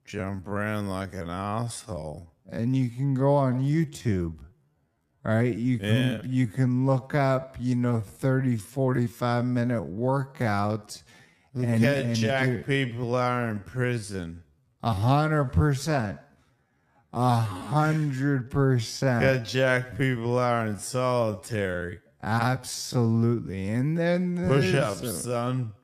jump around like an asshole and you can go on youtube right you can yeah. you can look up you know 30 45 minute workouts and how jack and people are in prison 100% 100%. Got jack people out in solitary. Absolutely. And then push-ups, son.